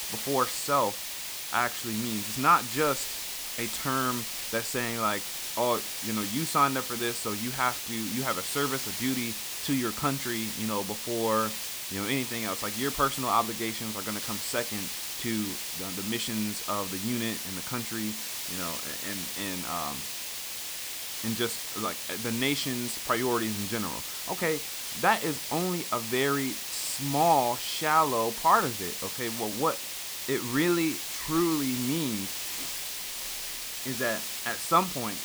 before self actually means it's not just a term that's saying like oh you know you signed up for this so you have to you have a service a duty to your country you know before you know anything else like your personal obligations are going to come second to the, the missions of the unit and the country you know and and, and um and just like the nation's priorities in general. Okay, that is only a very small, shallow part of it, okay? Well, what it really truly means is that at some point,